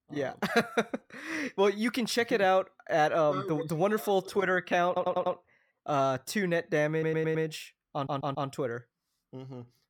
Um, yeah. well, you can check it out at um, the the wonderful Twitter account uh, Two Net Damage on Twitter. Mm-hmm.